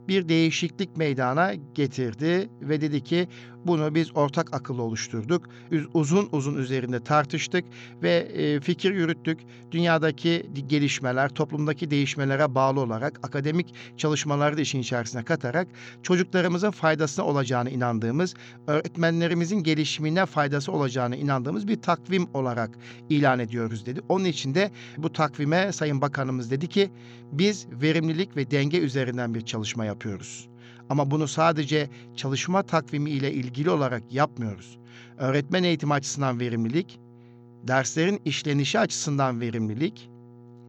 bir değişiklik meydana getirdi ve dedi ki bunu biz ortak akıllı oluşturduk. Uzun uzun üzerinde tartıştık ve fikir yürüttük. Dünyadaki gelişmeler, toplumdaki değişmelere bağlı olarak akademik çalışmaları da işin içerisine katarak çocuklarımızın faydasına olacağını inandığımız, öğretmenlerimizin gelişimine faydası olacağını inandığımız bir takvim olarak ilan ediyoruz dedi. Onun için de bu takvime Sayın Bakanımız dedi ki biz verimlilik ve denge üzerinden bir çalışma yapıyoruz. Ama bunu sadece çalışma takvimi ile ilgili olarak yapmıyoruz. Öğretmen eğitimi açısından verimlilik, derslerin işlenişi açısından verimlilik,